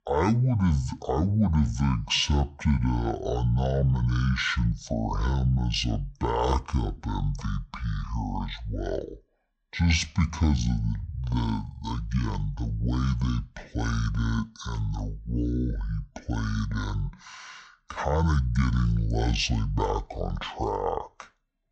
i would have i would have accepted a, a nomination for him as a backup mvp here as well just because of the, the again the way they played it and the role he played in kind of getting leslie back on track